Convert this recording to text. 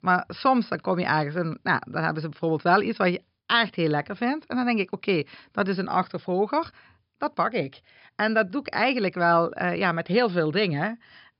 Maar soms dan kom je ergens en nou, dan hebben ze bijvoorbeeld wel iets wat je echt heel lekker vindt en dan denk ik, oké, okay, dat is een acht of hoger, dat pak ik. En dat doe ik eigenlijk wel, eh, ja, met heel veel dingen.